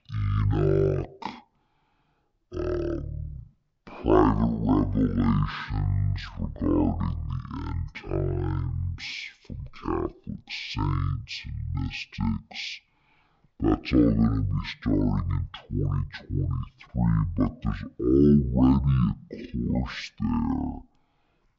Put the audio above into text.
enoch um, private revelations regarding the end times from catholic saints and mystics that's all going to be starting in 2023, but there's already a course there